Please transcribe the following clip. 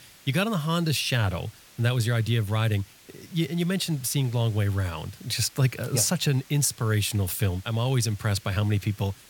you got on the Honda Shadow and that was your idea of riding. You, and you mentioned seeing Long Way Round, just like a, yeah. such an inspirational film. I'm always impressed by how many people...